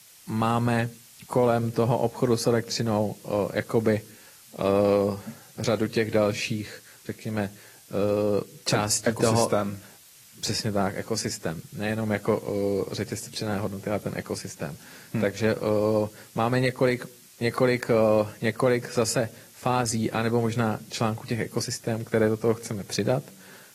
máme. Kolem toho obchodu s elektřinou, uh, jakoby uh, řadu těch dalších, řekněme, uh, částí toho Přesně tak, ekosystém. Nejenom jako uh, řetězce přinájené hodnoty a ten ekosystém. Hmm. Takže uh, máme několik, několik, uh, několik zase fází, anebo možná článků těch ekosystémů, které do toho chceme přidat.